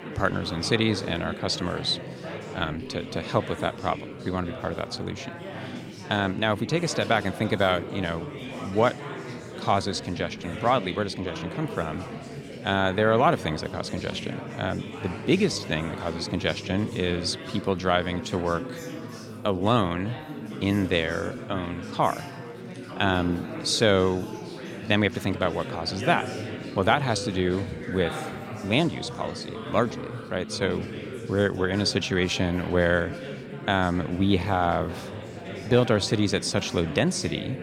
partners in cities and our customers um, to, to help with that problem. We want to be part of that solution. Um, now, if we take a step back and think about, you know, what causes congestion broadly, where does congestion come from? Uh, there are a lot of things that cause congestion. Um, the biggest thing that causes congestion is people driving to work alone in their own car um, so then we have to think about what causes that well that has to do with land use policy largely right so we're, we're in a situation where um, we have built our cities at such low density